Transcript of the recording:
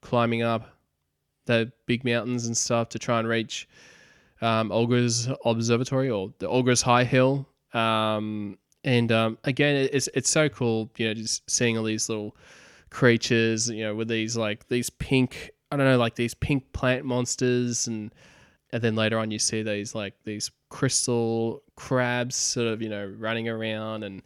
climbing up the big mountains and stuff to try and reach. Um, ogres observatory or the ogres high hill um, and um, again it's it's so cool you know just seeing all these little creatures you know with these like these pink i don't know like these pink plant monsters and and then later on you see these like these crystal crabs sort of you know running around and